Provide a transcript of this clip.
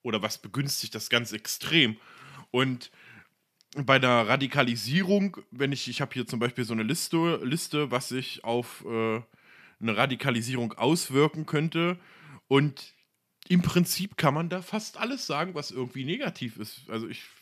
Oder was begünstigt das ganz extrem? Und bei der Radikalisierung, wenn ich, ich habe hier zum Beispiel so eine Liste, Liste was sich auf äh, eine Radikalisierung auswirken könnte, und im Prinzip kann man da fast alles sagen, was irgendwie negativ ist. Also ich